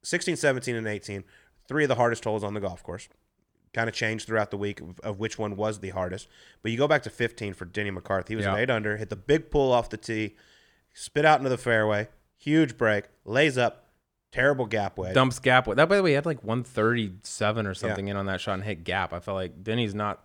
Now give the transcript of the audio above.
and 18, three of the hardest holes on the golf course kind of changed throughout the week of of which one was the hardest. But you go back to 15 for Denny McCarthy. He was made under, hit the big pull off the tee, spit out into the fairway, huge break, lays up. Terrible gap wedge dumps gap wedge. That by the way, he had like one thirty seven or something yeah. in on that shot and hit gap. I felt like Denny's not